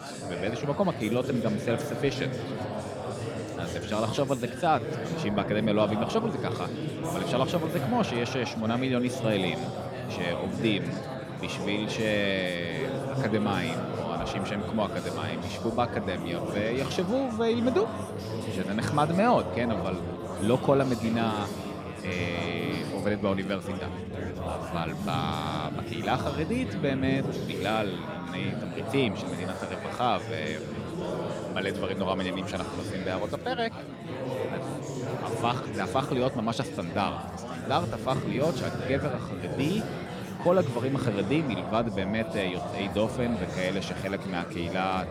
ובאיזשהו מקום הקהילות הן גם self-sufficient. אז אפשר לחשוב על זה קצת, אנשים באקדמיה לא אוהבים לחשוב על זה ככה, אבל אפשר לחשוב על זה כמו שיש שמונה מיליון ישראלים שעובדים, בשביל שאקדמאים, או אנשים שהם כמו אקדמאים, ישבו באקדמיה ויחשבו וילמדו. שזה נחמד מאוד, כן? אבל לא כל המדינה אה, עובדת באוניברסיטה. אבל בקהילה החרדית, באמת, בגלל ענייני תמריצים של מדינת הרווחה ומלא דברים נורא מעניינים שאנחנו נושאים בהערות הפרק, אז הפך, זה הפך להיות ממש הסטנדרט. הסטנדרט הפך להיות שהגבר החרדי, כל הגברים החרדים, מלבד באמת יוצאי דופן וכאלה שחלק מהקהילה